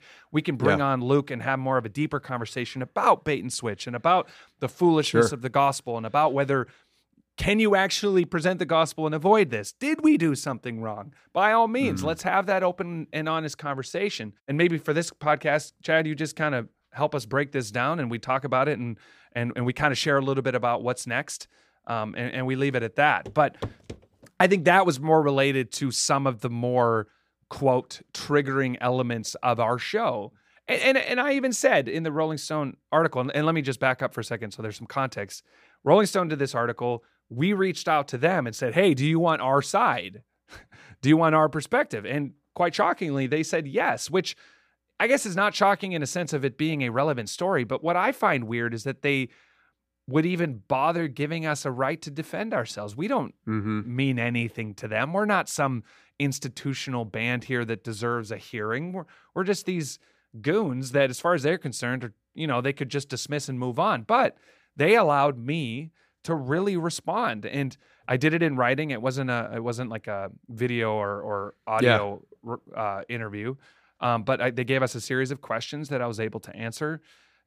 we can bring yeah. on luke and have more of a deeper conversation about bait and switch and about the foolishness sure. of the gospel and about whether can you actually present the gospel and avoid this did we do something wrong by all means mm-hmm. let's have that open and honest conversation and maybe for this podcast chad you just kind of help us break this down and we talk about it and, and, and we kind of share a little bit about what's next um, and, and we leave it at that but I think that was more related to some of the more quote triggering elements of our show, and and, and I even said in the Rolling Stone article. And, and let me just back up for a second, so there's some context. Rolling Stone did this article. We reached out to them and said, "Hey, do you want our side? do you want our perspective?" And quite shockingly, they said yes. Which I guess is not shocking in a sense of it being a relevant story. But what I find weird is that they would even bother giving us a right to defend ourselves. We don't mm-hmm. mean anything to them. We're not some institutional band here that deserves a hearing. We're, we're just these goons that as far as they're concerned, are, you know, they could just dismiss and move on, but they allowed me to really respond. And I did it in writing. It wasn't a, it wasn't like a video or, or audio yeah. uh, interview, um, but I, they gave us a series of questions that I was able to answer.